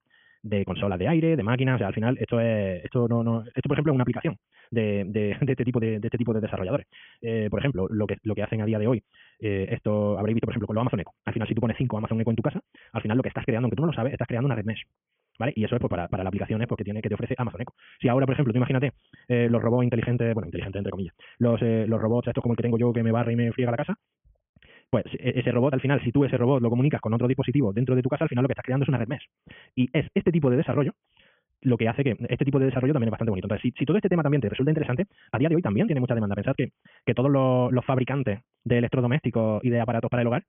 de consolas de aire de máquinas o sea al final esto es esto no, no esto por ejemplo es una aplicación de, de, de este tipo de, de este tipo de desarrolladores eh, por ejemplo lo que lo que hacen a día de hoy eh, esto habréis visto por ejemplo con los Amazon Echo al final si tú pones cinco Amazon Echo en tu casa al final lo que estás creando aunque tú no lo sabes estás creando una red mesh ¿Vale? Y eso es pues, para, para las aplicaciones pues, que, que te ofrece Amazon Echo. Si ahora, por ejemplo, tú imagínate eh, los robots inteligentes, bueno, inteligentes entre comillas, los, eh, los robots, estos como el que tengo yo que me barre y me friega la casa, pues si, ese robot al final, si tú ese robot lo comunicas con otro dispositivo dentro de tu casa, al final lo que estás creando es una red mesh. Y es este tipo de desarrollo. Lo que hace que este tipo de desarrollo también es bastante bonito. Entonces, si, si todo este tema también te resulta interesante, a día de hoy también tiene mucha demanda. Pensad que, que todos los, los fabricantes de electrodomésticos y de aparatos para el hogar